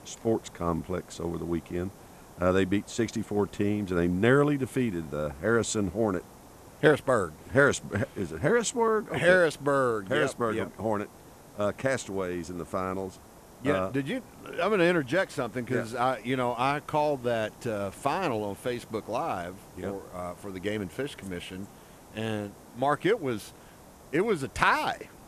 sports complex over the weekend uh, they beat 64 teams and they narrowly defeated the harrison hornet harrisburg Harris, is it harrisburg okay. harrisburg harrisburg yep, yep. hornet uh, castaways in the finals yeah uh, did you i'm gonna interject something because yeah. i you know i called that uh, final on facebook live yep. for uh, for the game and fish commission and mark it was it was a tie